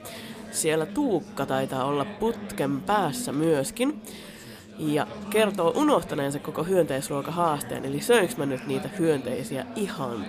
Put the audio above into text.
Siellä Tuukka taitaa olla putken päässä myöskin. Ja kertoo unohtaneensa koko hyönteisruoka haasteen, eli söinks mä nyt niitä hyönteisiä ihan